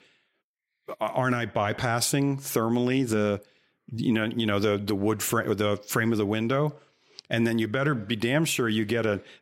aren't I bypassing thermally the you know, you know the the wood frame or the frame of the window? and then you better be damn sure you get a